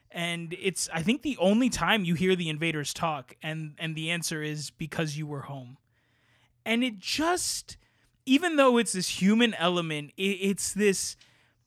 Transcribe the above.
And it's, I think the only time you hear the invaders talk and, and the answer is because you were home. And it just, even though it's this human element, it, it's this,